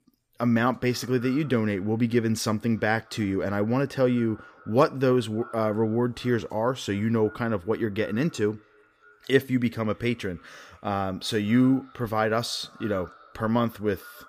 amount basically that you donate, we'll be giving something back to you. And I want to tell you. What those uh, reward tiers are. So you know kind of what you're getting into if you become a patron. Um, so you provide us, you know, per month with,